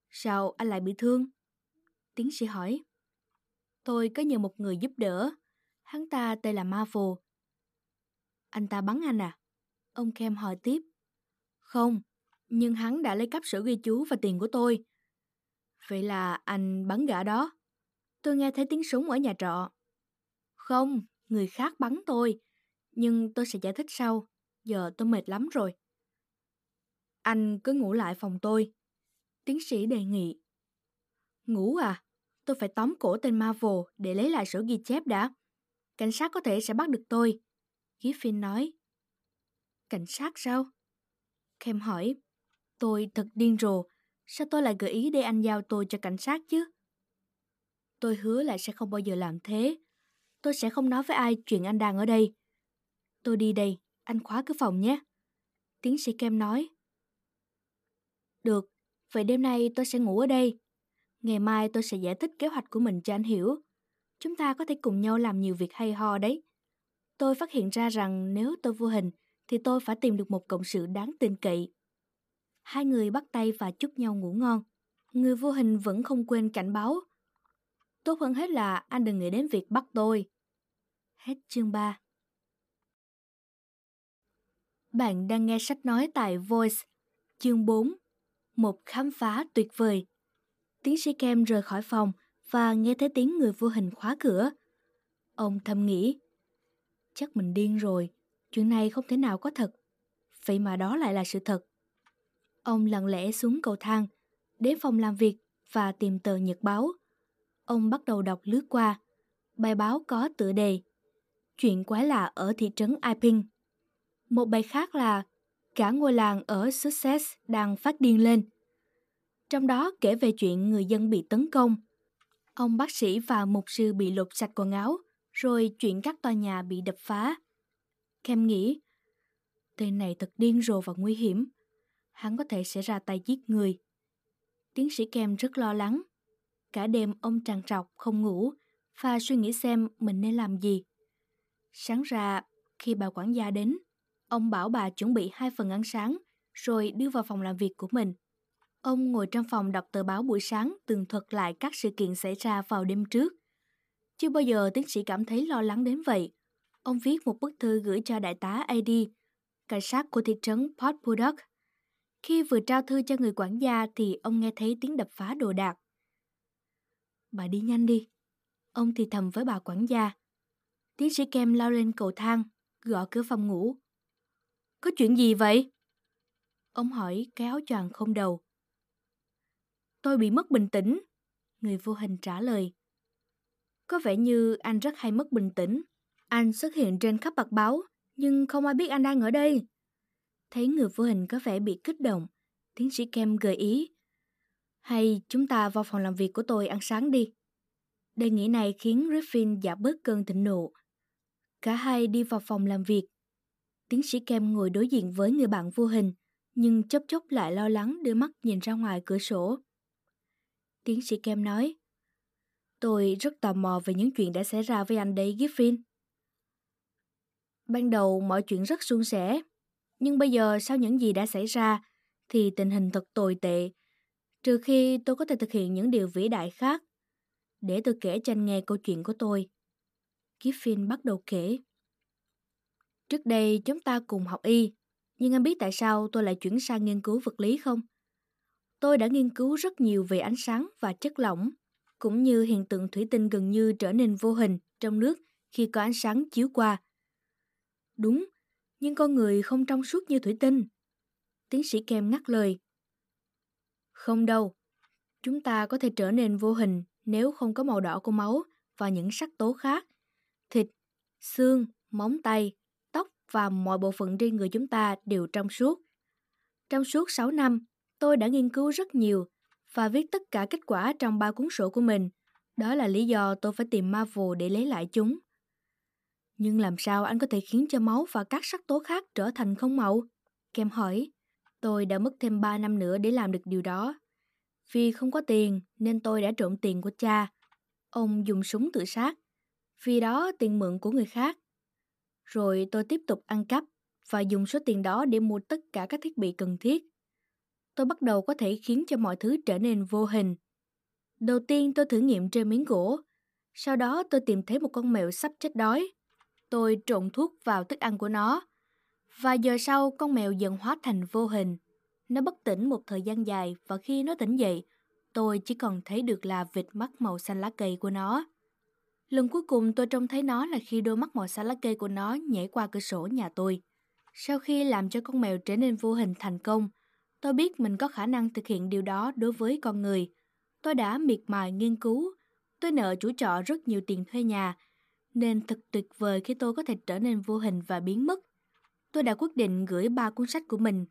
Sao anh lại bị thương? Tiến sĩ hỏi. Tôi có nhờ một người giúp đỡ. Hắn ta tên là Marvel. Anh ta bắn anh à? Ông Kem hỏi tiếp. Không, nhưng hắn đã lấy cắp sổ ghi chú và tiền của tôi. Vậy là anh bắn gã đó. Tôi nghe thấy tiếng súng ở nhà trọ. Không, người khác bắn tôi nhưng tôi sẽ giải thích sau. Giờ tôi mệt lắm rồi. Anh cứ ngủ lại phòng tôi. Tiến sĩ đề nghị. Ngủ à? Tôi phải tóm cổ tên Marvel để lấy lại sổ ghi chép đã. Cảnh sát có thể sẽ bắt được tôi. Griffin nói. Cảnh sát sao? Kem hỏi. Tôi thật điên rồ. Sao tôi lại gợi ý để anh giao tôi cho cảnh sát chứ? Tôi hứa là sẽ không bao giờ làm thế. Tôi sẽ không nói với ai chuyện anh đang ở đây. Tôi đi đây, anh khóa cửa phòng nhé. Tiến sĩ Kem nói. Được, vậy đêm nay tôi sẽ ngủ ở đây. Ngày mai tôi sẽ giải thích kế hoạch của mình cho anh hiểu. Chúng ta có thể cùng nhau làm nhiều việc hay ho đấy. Tôi phát hiện ra rằng nếu tôi vô hình thì tôi phải tìm được một cộng sự đáng tin cậy. Hai người bắt tay và chúc nhau ngủ ngon. Người vô hình vẫn không quên cảnh báo. Tốt hơn hết là anh đừng nghĩ đến việc bắt tôi. Hết chương 3 bạn đang nghe sách nói tại Voice, chương 4, một khám phá tuyệt vời. Tiến sĩ Kem rời khỏi phòng và nghe thấy tiếng người vô hình khóa cửa. Ông thầm nghĩ, chắc mình điên rồi, chuyện này không thể nào có thật, vậy mà đó lại là sự thật. Ông lặng lẽ xuống cầu thang, đến phòng làm việc và tìm tờ nhật báo. Ông bắt đầu đọc lướt qua, bài báo có tựa đề, chuyện quái lạ ở thị trấn Iping. Một bài khác là cả ngôi làng ở Success đang phát điên lên. Trong đó kể về chuyện người dân bị tấn công, ông bác sĩ và mục sư bị lột sạch quần áo, rồi chuyện các tòa nhà bị đập phá. Kem nghĩ, tên này thật điên rồ và nguy hiểm, hắn có thể sẽ ra tay giết người. Tiến sĩ Kem rất lo lắng, cả đêm ông trằn trọc không ngủ và suy nghĩ xem mình nên làm gì. Sáng ra, khi bà quản gia đến, ông bảo bà chuẩn bị hai phần ăn sáng rồi đưa vào phòng làm việc của mình ông ngồi trong phòng đọc tờ báo buổi sáng tường thuật lại các sự kiện xảy ra vào đêm trước chưa bao giờ tiến sĩ cảm thấy lo lắng đến vậy ông viết một bức thư gửi cho đại tá ad cảnh sát của thị trấn port Product. khi vừa trao thư cho người quản gia thì ông nghe thấy tiếng đập phá đồ đạc bà đi nhanh đi ông thì thầm với bà quản gia tiến sĩ kem lao lên cầu thang gõ cửa phòng ngủ có chuyện gì vậy? Ông hỏi kéo choàng không đầu. Tôi bị mất bình tĩnh, người vô hình trả lời. Có vẻ như anh rất hay mất bình tĩnh. Anh xuất hiện trên khắp bạc báo, nhưng không ai biết anh đang ở đây. Thấy người vô hình có vẻ bị kích động, tiến sĩ Kem gợi ý. Hay chúng ta vào phòng làm việc của tôi ăn sáng đi. Đề nghị này khiến Griffin giảm bớt cơn thịnh nộ. Cả hai đi vào phòng làm việc tiến sĩ Kem ngồi đối diện với người bạn vô hình, nhưng chốc chốc lại lo lắng đưa mắt nhìn ra ngoài cửa sổ. Tiến sĩ Kem nói, Tôi rất tò mò về những chuyện đã xảy ra với anh đây, Giffin. Ban đầu mọi chuyện rất suôn sẻ, nhưng bây giờ sau những gì đã xảy ra thì tình hình thật tồi tệ, trừ khi tôi có thể thực hiện những điều vĩ đại khác. Để tôi kể cho anh nghe câu chuyện của tôi. Giffin bắt đầu kể trước đây chúng ta cùng học y nhưng anh biết tại sao tôi lại chuyển sang nghiên cứu vật lý không tôi đã nghiên cứu rất nhiều về ánh sáng và chất lỏng cũng như hiện tượng thủy tinh gần như trở nên vô hình trong nước khi có ánh sáng chiếu qua đúng nhưng con người không trong suốt như thủy tinh tiến sĩ kem ngắt lời không đâu chúng ta có thể trở nên vô hình nếu không có màu đỏ của máu và những sắc tố khác thịt xương móng tay và mọi bộ phận riêng người chúng ta đều trong suốt. Trong suốt 6 năm, tôi đã nghiên cứu rất nhiều và viết tất cả kết quả trong ba cuốn sổ của mình. Đó là lý do tôi phải tìm Marvel để lấy lại chúng. Nhưng làm sao anh có thể khiến cho máu và các sắc tố khác trở thành không màu?" Kem hỏi. "Tôi đã mất thêm 3 năm nữa để làm được điều đó. Vì không có tiền nên tôi đã trộm tiền của cha. Ông dùng súng tự sát. Vì đó tiền mượn của người khác." rồi tôi tiếp tục ăn cắp và dùng số tiền đó để mua tất cả các thiết bị cần thiết tôi bắt đầu có thể khiến cho mọi thứ trở nên vô hình đầu tiên tôi thử nghiệm trên miếng gỗ sau đó tôi tìm thấy một con mèo sắp chết đói tôi trộn thuốc vào thức ăn của nó và giờ sau con mèo dần hóa thành vô hình nó bất tỉnh một thời gian dài và khi nó tỉnh dậy tôi chỉ còn thấy được là vịt mắt màu xanh lá cây của nó Lần cuối cùng tôi trông thấy nó là khi đôi mắt màu xanh lá cây của nó nhảy qua cửa sổ nhà tôi. Sau khi làm cho con mèo trở nên vô hình thành công, tôi biết mình có khả năng thực hiện điều đó đối với con người. Tôi đã miệt mài nghiên cứu, tôi nợ chủ trọ rất nhiều tiền thuê nhà, nên thật tuyệt vời khi tôi có thể trở nên vô hình và biến mất. Tôi đã quyết định gửi ba cuốn sách của mình